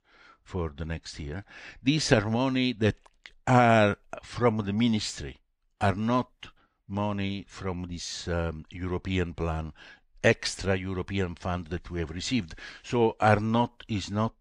for the next year. These are money that are from the ministry are not money from this um, European plan, extra European fund that we have received. So are not is